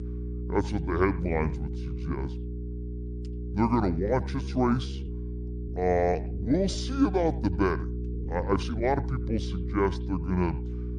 that's what the headlines would suggest. They're going to watch this race. Uh, we'll see about the betting. I've seen a lot of people suggest they're going to